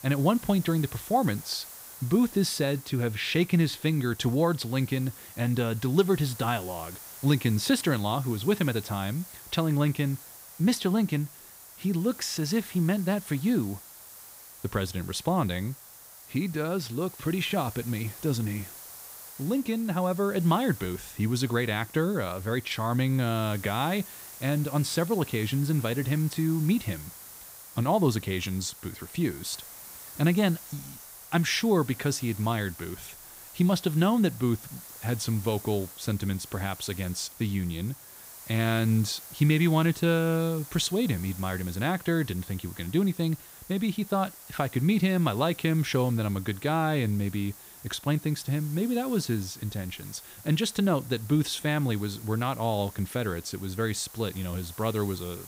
and at one point during the performance, Booth is said to have shaken his finger towards Lincoln and uh, delivered his dialogue. Lincoln's sister in law, who was with him at the time, telling Lincoln, Mr. Lincoln, he looks as if he meant that for you. The president responding, He does look pretty sharp at me, doesn't he? Lincoln, however, admired Booth. He was a great actor, a very charming uh, guy, and on several occasions invited him to meet him. On all those occasions, Booth refused. And again, I'm sure because he admired Booth, he must have known that Booth had some vocal sentiments perhaps against the Union and he maybe wanted to persuade him he admired him as an actor didn't think he was going to do anything maybe he thought if i could meet him i like him show him that i'm a good guy and maybe explain things to him maybe that was his intentions and just to note that booth's family was were not all confederates it was very split you know his brother was a